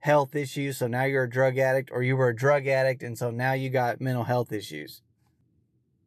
health issues. So now you're a drug addict, or you were a drug addict, and so now you got mental health issues.